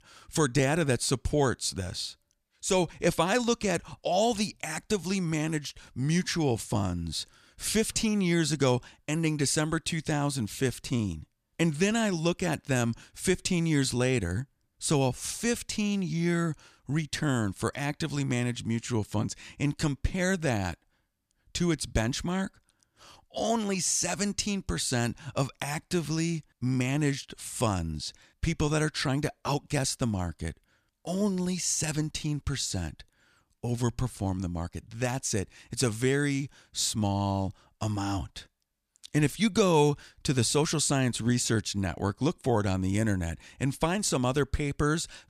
for data that supports this. So, if I look at all the actively managed mutual funds 15 years ago, ending December 2015, and then I look at them 15 years later, so a 15 year return for actively managed mutual funds and compare that to its benchmark, only 17% of actively managed funds, people that are trying to outguess the market. Only 17% overperform the market. That's it. It's a very small amount. And if you go to the Social Science Research Network, look for it on the internet, and find some other papers